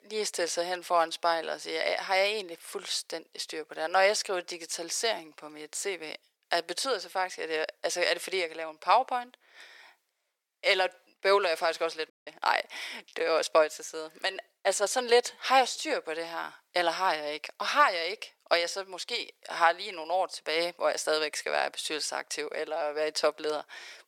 lige stille sig hen foran spejl og sige, har jeg egentlig fuldstændig styr på det her? Når jeg skriver digitalisering på mit CV, det betyder det så faktisk, at er, altså, er det fordi, jeg kan lave en powerpoint? Eller bøvler jeg faktisk også lidt det? Nej, det er jo også til side. Men altså sådan lidt, har jeg styr på det her? Eller har jeg ikke? Og har jeg ikke? og jeg så måske har lige nogle år tilbage, hvor jeg stadigvæk skal være bestyrelseaktiv eller være i